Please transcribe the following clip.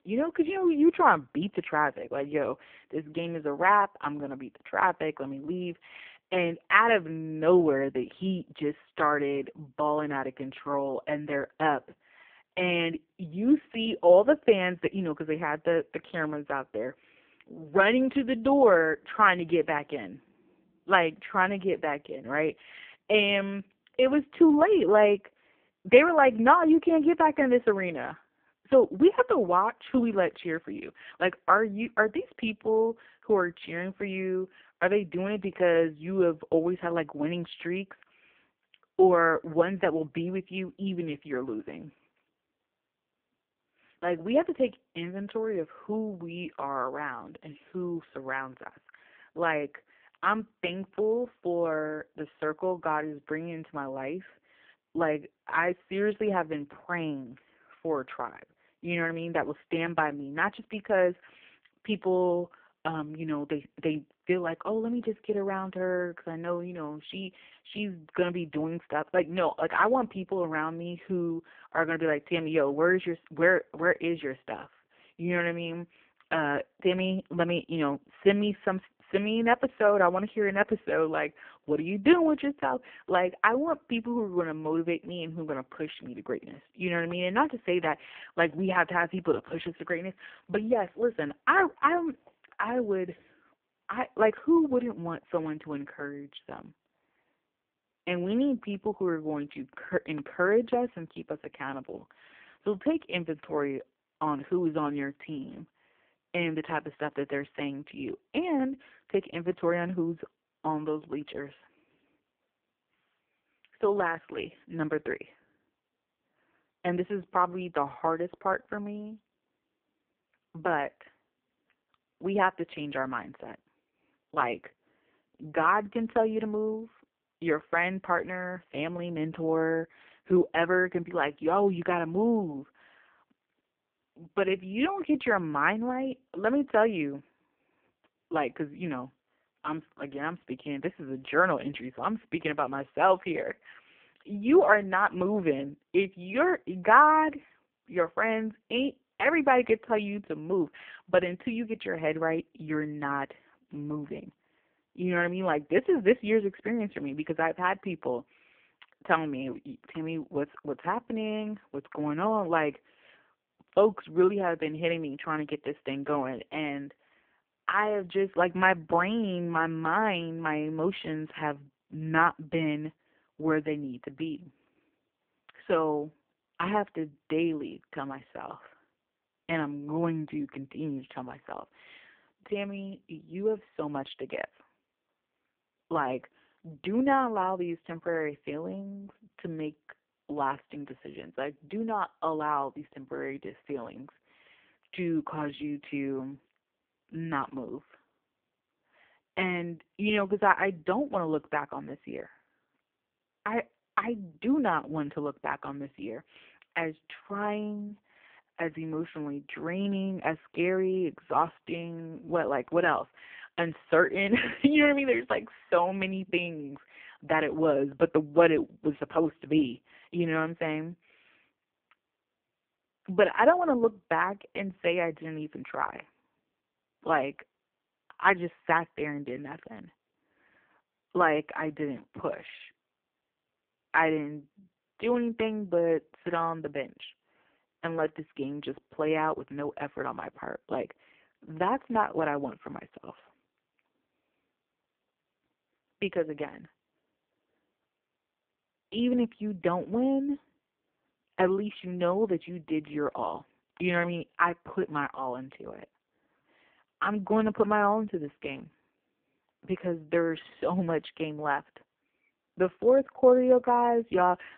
you know, cause you know you trying to beat the traffic. Like yo, this game is a wrap. I'm gonna beat the traffic. Let me leave. And out of nowhere, the heat just started balling out of control, and they're up and you see all the fans that you know cuz they had the the cameras out there running to the door trying to get back in like trying to get back in right and it was too late like they were like no nah, you can't get back in this arena so we have to watch who we let cheer for you like are you are these people who are cheering for you are they doing it because you have always had like winning streaks or ones that will be with you even if you're losing like, we have to take inventory of who we are around and who surrounds us. Like, I'm thankful for the circle God is bringing into my life. Like, I seriously have been praying for a tribe, you know what I mean? That will stand by me, not just because people. Um, you know, they, they feel like, oh, let me just get around her. Cause I know, you know, she, she's going to be doing stuff like, no, like I want people around me who are going to be like, Tammy, yo, where's your, where, where is your stuff? You know what I mean? Uh, Tammy, let me, you know, send me some, send me an episode. I want to hear an episode. Like, what are you doing with yourself? Like, I want people who are going to motivate me and who are going to push me to greatness. You know what I mean? And not to say that, like, we have to have people to push us to greatness, but yes, listen, I, I'm. I would, I like who wouldn't want someone to encourage them? And we need people who are going to cur- encourage us and keep us accountable. So take inventory on who is on your team and the type of stuff that they're saying to you. And take inventory on who's on those bleachers. So, lastly, number three, and this is probably the hardest part for me, but we have to change our mindset. Like God can tell you to move, your friend, partner, family, mentor, whoever can be like, "Yo, you got to move." But if you don't get your mind right, let me tell you, like cuz you know, I'm again, I'm speaking, this is a journal entry, so I'm speaking about myself here. You are not moving if your God, your friends ain't everybody could tell you to move but until you get your head right you're not moving you know what i mean like this is this year's experience for me because i've had people tell me tell me what's what's happening what's going on like folks really have been hitting me trying to get this thing going and i have just like my brain my mind my emotions have not been where they need to be so i have to daily tell myself and I'm going to continue to tell myself, Tammy, you have so much to give. Like, do not allow these temporary feelings to make lasting decisions. Like, do not allow these temporary feelings to cause you to not move. And, you know, because I, I don't want to look back on this year. I, I do not want to look back on this year as trying as emotionally draining, as scary, exhausting, what like what else? uncertain. you know what I mean? There's like so many things that it was, but the what it was supposed to be, you know what I'm saying? But I don't want to look back and say I didn't even try. Like I just sat there and did nothing. Like I didn't push. I didn't do anything but sit on the bench. And let this game just play out with no effort on my part. Like, that's not what I want for myself. Because, again, even if you don't win, at least you know that you did your all. You know what I mean? I put my all into it. I'm going to put my all into this game because there is so much game left. The fourth quarter, yo guys, y'all,